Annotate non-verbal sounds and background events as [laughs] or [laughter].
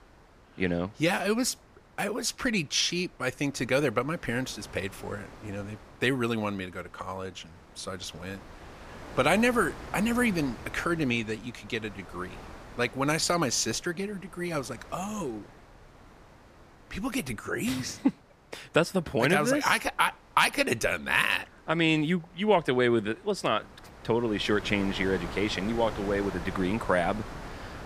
you know, yeah, it was. It was pretty cheap, I think, to go there. But my parents just paid for it. You know, they they really wanted me to go to college, and so I just went. But I never, I never even occurred to me that you could get a degree. Like when I saw my sister get her degree, I was like, oh, people get degrees. [laughs] That's the point like, of I was this. Like, I I, I could have done that. I mean, you, you walked away with a, let's not totally shortchange your education. You walked away with a degree in crab,